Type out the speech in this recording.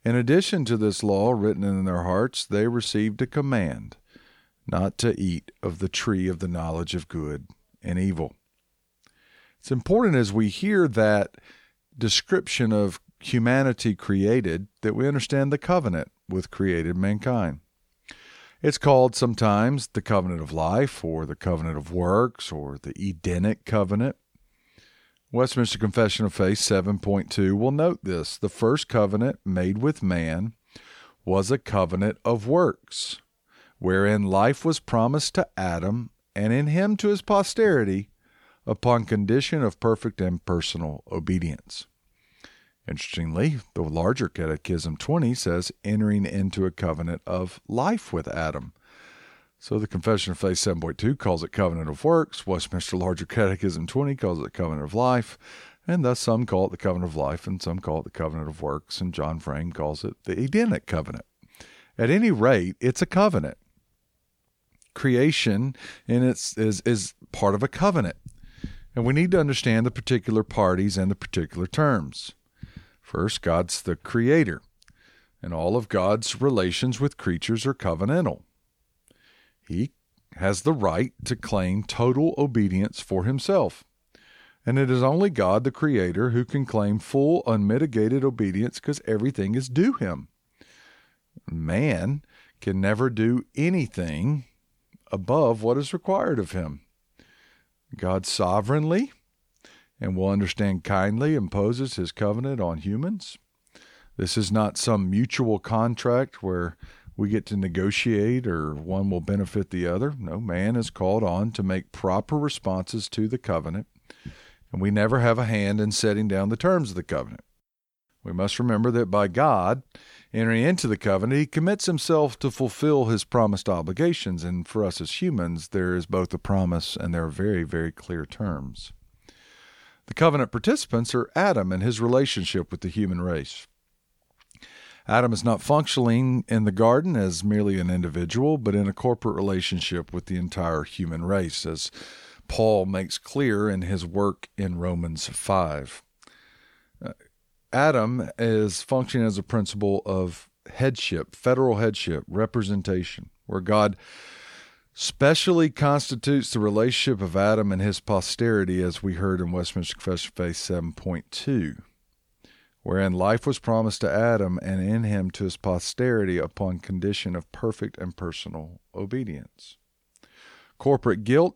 In addition to this law written in their hearts, they received a command. Not to eat of the tree of the knowledge of good and evil. It's important as we hear that description of humanity created that we understand the covenant with created mankind. It's called sometimes the covenant of life or the covenant of works or the Edenic covenant. Westminster Confession of Faith 7.2 will note this the first covenant made with man was a covenant of works. Wherein life was promised to Adam and in him to his posterity upon condition of perfect and personal obedience. Interestingly, the larger Catechism 20 says entering into a covenant of life with Adam. So the Confession of Faith 7.2 calls it covenant of works. Westminster Larger Catechism 20 calls it covenant of life. And thus some call it the covenant of life and some call it the covenant of works. And John Frank calls it the Edenic covenant. At any rate, it's a covenant creation in its is, is part of a covenant, and we need to understand the particular parties and the particular terms. First God's the Creator, and all of God's relations with creatures are covenantal. He has the right to claim total obedience for himself, and it is only God the Creator who can claim full unmitigated obedience because everything is due him. Man can never do anything, Above what is required of him. God sovereignly and will understand kindly imposes his covenant on humans. This is not some mutual contract where we get to negotiate or one will benefit the other. No, man is called on to make proper responses to the covenant, and we never have a hand in setting down the terms of the covenant. We must remember that by God entering into the covenant, he commits himself to fulfill his promised obligations. And for us as humans, there is both a promise and there are very, very clear terms. The covenant participants are Adam and his relationship with the human race. Adam is not functioning in the garden as merely an individual, but in a corporate relationship with the entire human race, as Paul makes clear in his work in Romans 5. Uh, Adam is functioning as a principle of headship, federal headship, representation, where God specially constitutes the relationship of Adam and his posterity, as we heard in Westminster Confession, Faith Seven Point Two, wherein life was promised to Adam and in him to his posterity upon condition of perfect and personal obedience. Corporate guilt